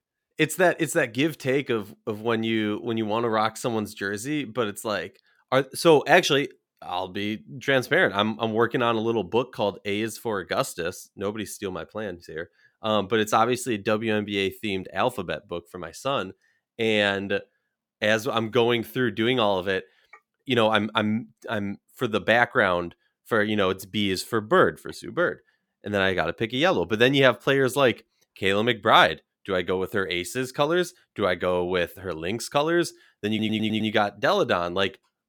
It's that it's that give take of of when you when you want to rock someone's jersey, but it's like are so actually I'll be transparent. I'm, I'm working on a little book called A is for Augustus. Nobody steal my plans here. Um, but it's obviously a WNBA themed alphabet book for my son. And as I'm going through doing all of it, you know, I'm I'm I'm for the background for you know, it's B is for Bird for Sue Bird. And then I gotta pick a yellow. But then you have players like Kayla McBride. Do I go with her aces colors? Do I go with her links colors? Then you got Deladon. Like,